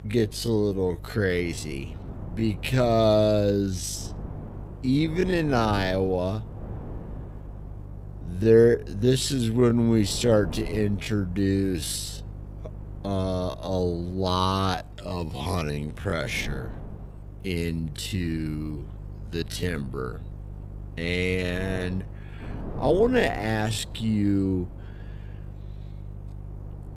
gets a little crazy because even in Iowa, there this is when we start to introduce. Uh, a lot of hunting pressure into the timber. And I want to ask you